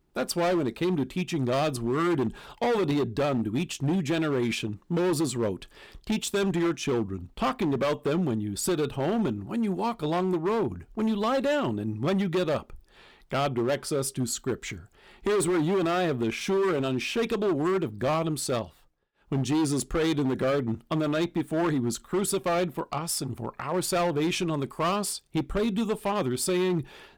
That's why, when it came to teaching God's Word and all that He had done to each new generation, Moses wrote, Teach them to your children, talking about them when you sit at home and when you walk along the road, when you lie down and when you get up. God directs us to Scripture. Here's where you and I have the sure and unshakable Word of God Himself. When Jesus prayed in the garden on the night before He was crucified for us and for our salvation on the cross, He prayed to the Father, saying,